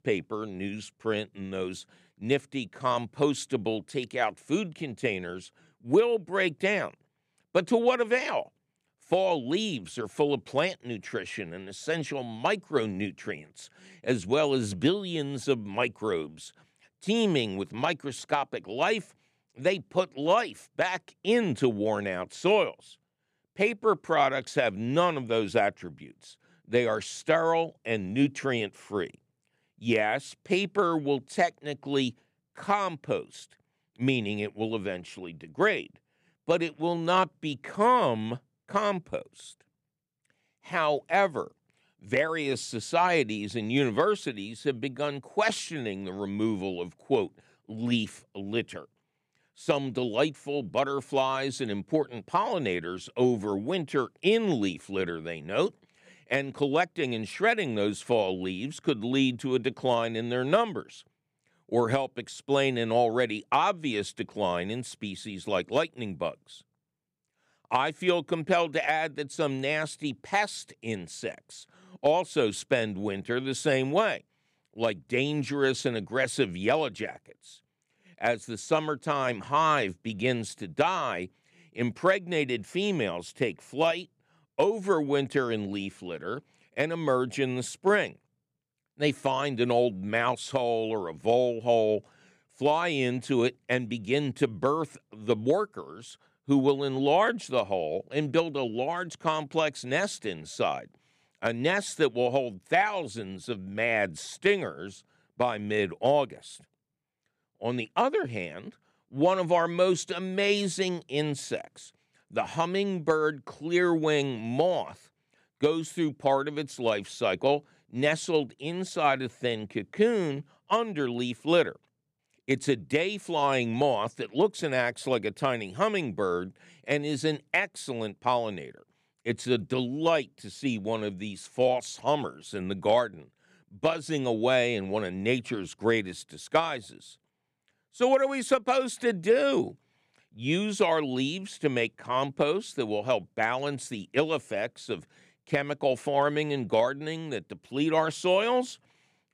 paper, newsprint, and those. Nifty compostable takeout food containers will break down. But to what avail? Fall leaves are full of plant nutrition and essential micronutrients, as well as billions of microbes. Teeming with microscopic life, they put life back into worn out soils. Paper products have none of those attributes, they are sterile and nutrient free. Yes, paper will technically compost, meaning it will eventually degrade, but it will not become compost. However, various societies and universities have begun questioning the removal of, quote, leaf litter. Some delightful butterflies and important pollinators overwinter in leaf litter, they note. And collecting and shredding those fall leaves could lead to a decline in their numbers, or help explain an already obvious decline in species like lightning bugs. I feel compelled to add that some nasty pest insects also spend winter the same way, like dangerous and aggressive yellowjackets. As the summertime hive begins to die, impregnated females take flight. Overwinter in leaf litter and emerge in the spring. They find an old mouse hole or a vole hole, fly into it, and begin to birth the workers who will enlarge the hole and build a large complex nest inside, a nest that will hold thousands of mad stingers by mid August. On the other hand, one of our most amazing insects, the hummingbird clearwing moth goes through part of its life cycle nestled inside a thin cocoon under leaf litter. It's a day-flying moth that looks and acts like a tiny hummingbird and is an excellent pollinator. It's a delight to see one of these false hummers in the garden buzzing away in one of nature's greatest disguises. So what are we supposed to do? Use our leaves to make compost that will help balance the ill effects of chemical farming and gardening that deplete our soils?